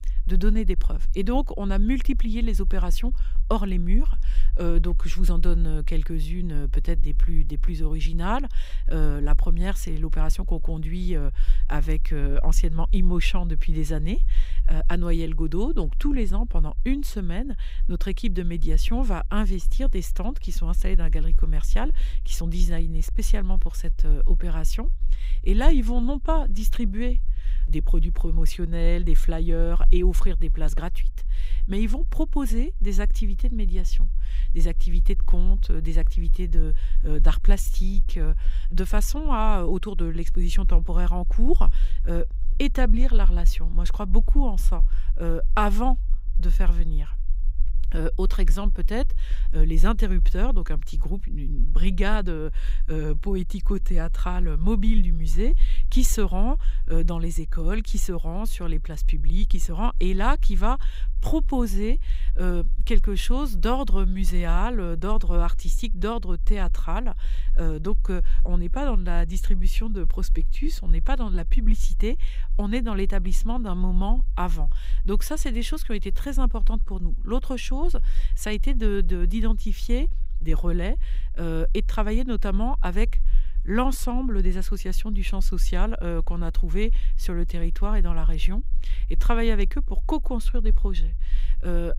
De donner des preuves. Et donc, on a multiplié les opérations hors les murs. Euh, donc, je vous en donne quelques-unes, peut-être des plus, des plus originales. Euh, la première, c'est l'opération qu'on conduit euh, avec euh, anciennement Imochant depuis des années, euh, à Noyel-Godeau. Donc, tous les ans, pendant une semaine, notre équipe de médiation va investir des stands qui sont installés dans la galerie commerciale, qui sont designés spécialement pour cette euh, opération. Et là, ils vont non pas distribuer des produits promotionnels, des flyers et offrir des places gratuites, mais ils vont proposer des activités de médiation, des activités de conte, des activités de, d'art plastique, de façon à, autour de l'exposition temporaire en cours, euh, établir la relation. Moi, je crois beaucoup en ça, euh, avant de faire venir. Euh, autre exemple peut-être, euh, les interrupteurs, donc un petit groupe, une, une brigade euh, poético-théâtrale mobile du musée qui se rend euh, dans les écoles, qui se rend sur les places publiques, qui se rend et là qui va proposer euh, quelque chose d'ordre muséal, d'ordre artistique, d'ordre théâtral. Euh, donc, euh, on n'est pas dans de la distribution de prospectus, on n'est pas dans de la publicité, on est dans l'établissement d'un moment avant. Donc ça, c'est des choses qui ont été très importantes pour nous. L'autre chose, ça a été de, de, d'identifier des relais euh, et de travailler notamment avec l'ensemble des associations du champ social euh, qu'on a trouvé sur le territoire et dans la région, et travailler avec eux pour co-construire des projets.